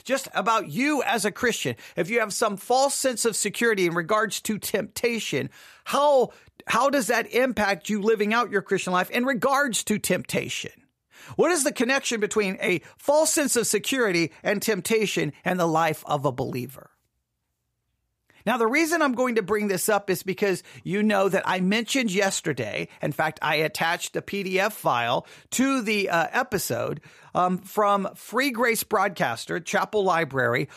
just about you as a Christian. If you have some false sense of security in regards to temptation, how how does that impact you living out your Christian life in regards to temptation? What is the connection between a false sense of security and temptation and the life of a believer? Now, the reason I'm going to bring this up is because you know that I mentioned yesterday, in fact, I attached a PDF file to the uh, episode um, from Free Grace Broadcaster, Chapel Library,